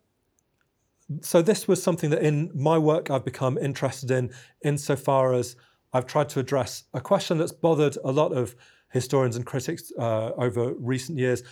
So, this was something that in my work I've become interested in, insofar as I've tried to address a question that's bothered a lot of historians and critics uh, over recent years